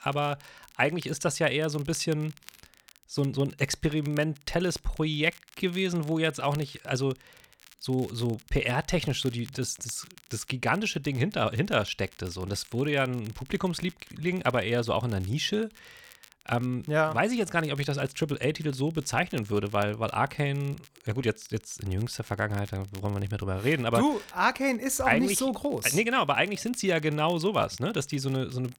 aber eigentlich ist das ja eher so ein bisschen so ein, so ein experimentelles Projekt gewesen, wo jetzt auch nicht, also so, so PR-technisch, so die, das, das, das gigantische Ding hinter, hinter steckte so. Und das wurde ja ein Publikumsliebling, aber eher so auch in der Nische. Ähm, ja. Weiß ich jetzt gar nicht, ob ich das als Triple-A-Titel so bezeichnen würde, weil, weil Arkane, ja gut, jetzt, jetzt in jüngster Vergangenheit, da wollen wir nicht mehr drüber reden. Aber du, Arkane ist auch eigentlich, nicht so groß. Nee, genau, aber eigentlich sind sie ja genau sowas, ne? dass die so eine,